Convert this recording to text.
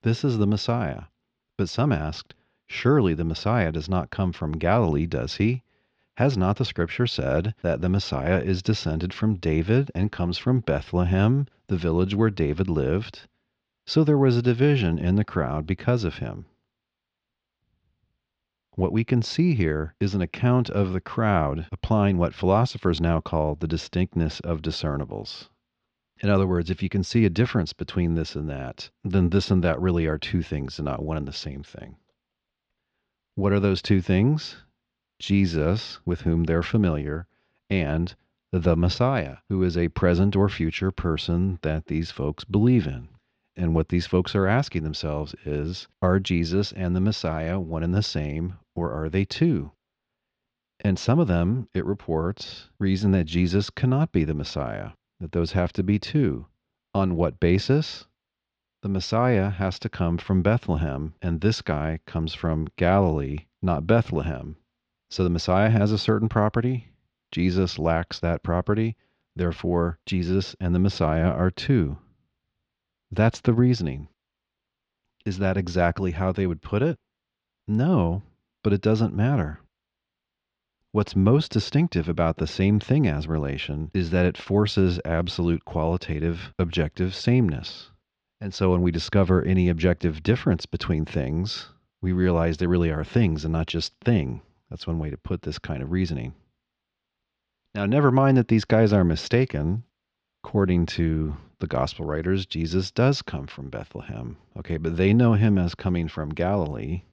This is the Messiah. But some asked, Surely the Messiah does not come from Galilee, does he? Has not the scripture said that the Messiah is descended from David and comes from Bethlehem, the village where David lived? So there was a division in the crowd because of him. What we can see here is an account of the crowd applying what philosophers now call the distinctness of discernibles. In other words, if you can see a difference between this and that, then this and that really are two things and not one and the same thing. What are those two things? Jesus, with whom they're familiar, and the Messiah, who is a present or future person that these folks believe in. And what these folks are asking themselves is, are Jesus and the Messiah one and the same or are they two? And some of them, it reports, reason that Jesus cannot be the Messiah. That those have to be two. On what basis? The Messiah has to come from Bethlehem, and this guy comes from Galilee, not Bethlehem. So the Messiah has a certain property, Jesus lacks that property, therefore, Jesus and the Messiah are two. That's the reasoning. Is that exactly how they would put it? No, but it doesn't matter. What's most distinctive about the same thing as relation is that it forces absolute qualitative objective sameness. And so when we discover any objective difference between things, we realize they really are things and not just thing. That's one way to put this kind of reasoning. Now, never mind that these guys are mistaken. According to the gospel writers, Jesus does come from Bethlehem. Okay, but they know him as coming from Galilee,